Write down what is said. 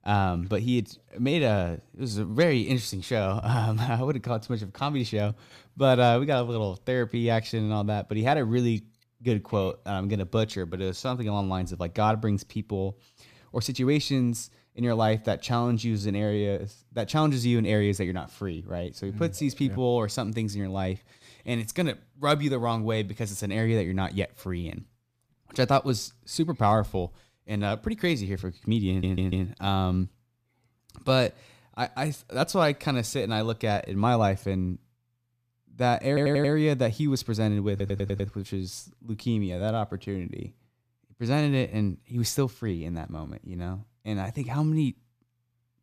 um, but he had made a it was a very interesting show. Um, I wouldn't call it too much of a comedy show, but uh, we got a little therapy action and all that. But he had a really good quote. That I'm gonna butcher, but it was something along the lines of like God brings people or situations in your life that challenge you in areas that challenges you in areas that you're not free, right? So he puts mm-hmm. these people yeah. or some things in your life. And it's going to rub you the wrong way because it's an area that you're not yet free in, which I thought was super powerful and uh, pretty crazy here for a comedian. Um, but I, I, that's what I kind of sit and I look at in my life and that area that he was presented with, which is leukemia, that opportunity, he presented it and he was still free in that moment, you know? And I think how many